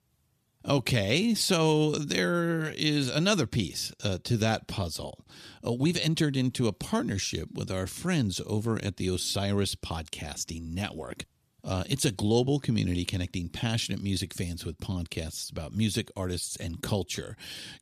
Okay, so there is another piece uh, to that puzzle. Uh, we've entered into a partnership with our friends over at the Osiris Podcasting Network. Uh, it's a global community connecting passionate music fans with podcasts about music, artists, and culture.